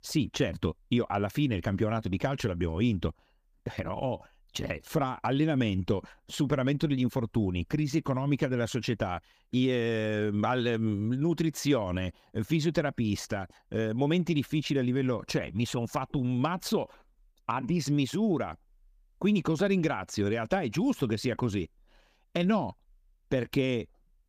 sì, certo, io alla fine il campionato di calcio l'abbiamo vinto, però. Cioè, fra allenamento, superamento degli infortuni, crisi economica della società, i, eh, mal, nutrizione, fisioterapista, eh, momenti difficili a livello... Cioè, mi sono fatto un mazzo a dismisura. Quindi cosa ringrazio? In realtà è giusto che sia così. E no, perché